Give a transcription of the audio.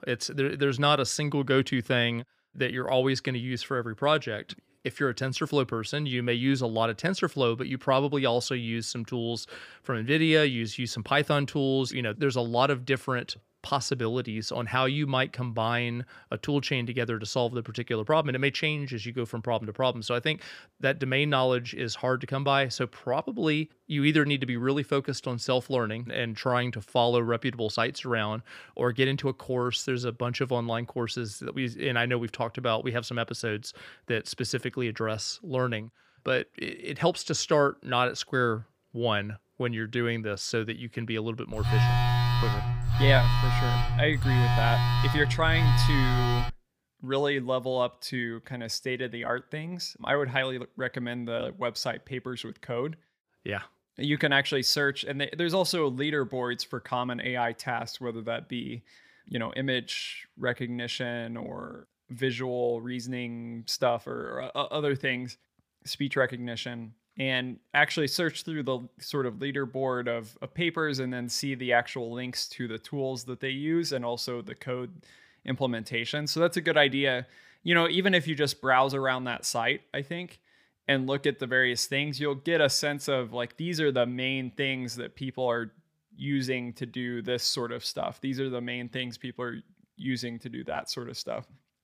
It's, there, there's not a single go-to thing that you're always gonna use for every project. If you're a TensorFlow person, you may use a lot of TensorFlow, but you probably also use some tools from NVIDIA, use, use some Python tools. You know, there's a lot of different Possibilities on how you might combine a tool chain together to solve the particular problem. And it may change as you go from problem to problem. So I think that domain knowledge is hard to come by. So probably you either need to be really focused on self learning and trying to follow reputable sites around or get into a course. There's a bunch of online courses that we, and I know we've talked about, we have some episodes that specifically address learning. But it, it helps to start not at square one when you're doing this so that you can be a little bit more efficient quicker. Yeah, for sure. I agree with that. If you're trying to really level up to kind of state of the art things, I would highly recommend the website Papers with Code. Yeah. You can actually search and there's also leaderboards for common AI tasks whether that be, you know, image recognition or visual reasoning stuff or, or other things, speech recognition. And actually search through the sort of leaderboard of, of papers and then see the actual links to the tools that they use and also the code implementation. So, that's a good idea. You know, even if you just browse around that site, I think, and look at the various things, you'll get a sense of like, these are the main things that people are using to do this sort of stuff. These are the main things people are using to do that sort of stuff.